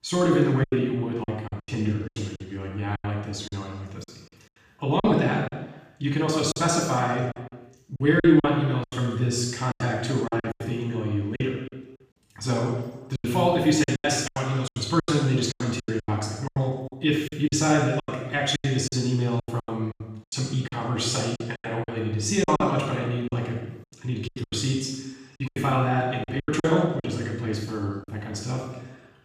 sort of in the way that you would like on Tinder or something. You'd be like, yeah, I like this or no, I don't like this. Along with that, you can also specify where you want emails from this contact to arrive if they email you later. So the default, if you say yes, I want emails from this person, they just come into your inbox like normal. If you decide that, like actually this is an email from some e-commerce site and I don't really need to see it all that much but I need like a I need to keep the receipts. You can file that in the paper trail, which is like a place for that kind of stuff.